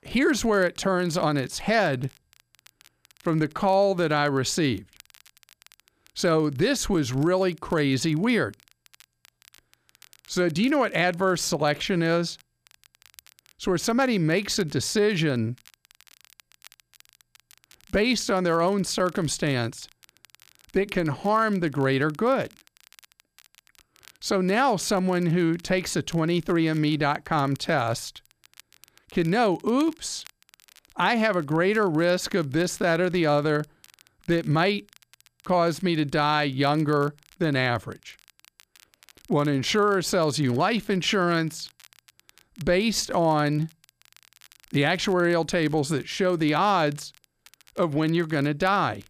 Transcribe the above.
here's where it turns on its head from the call that i received so this was really crazy weird so do you know what adverse selection is so where somebody makes a decision based on their own circumstance that can harm the greater good so now someone who takes a 23andme.com test can know, oops, I have a greater risk of this, that, or the other that might cause me to die younger than average. One insurer sells you life insurance based on the actuarial tables that show the odds of when you're going to die.